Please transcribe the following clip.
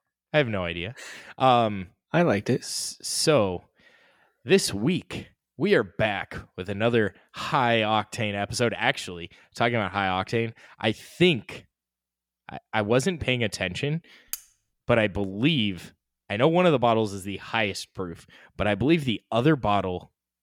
I have no idea. Um I liked it. So this week we are back with another high octane episode actually talking about high octane i think I, I wasn't paying attention but i believe i know one of the bottles is the highest proof but i believe the other bottle